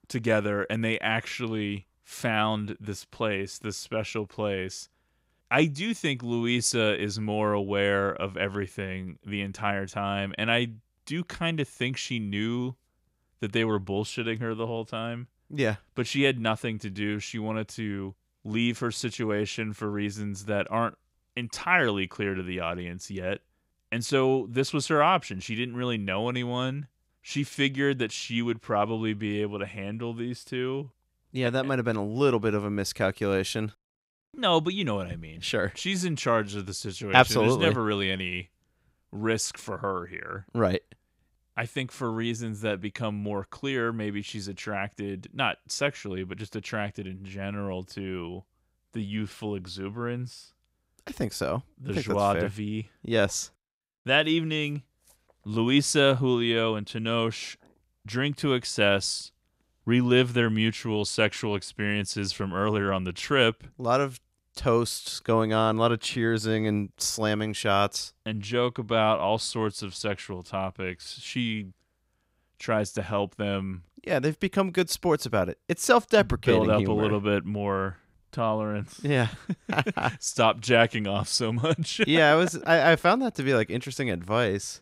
together, and they actually found this place, this special place. I do think Louisa is more aware of everything the entire time, and I. Do kind of think she knew that they were bullshitting her the whole time? Yeah, but she had nothing to do. She wanted to leave her situation for reasons that aren't entirely clear to the audience yet, and so this was her option. She didn't really know anyone. She figured that she would probably be able to handle these two. Yeah, that and, might have been a little bit of a miscalculation. No, but you know what I mean. Sure, she's in charge of the situation. Absolutely, there's never really any risk for her here. Right. I think, for reasons that become more clear, maybe she's attracted—not sexually, but just attracted in general—to the youthful exuberance. I think so. I the think joie de vivre. Yes. That evening, Luisa, Julio, and Tanosh drink to excess, relive their mutual sexual experiences from earlier on the trip. A lot of toasts going on a lot of cheersing and slamming shots and joke about all sorts of sexual topics she tries to help them yeah they've become good sports about it it's self-deprecating build up humor. a little bit more tolerance yeah stop jacking off so much yeah i was i i found that to be like interesting advice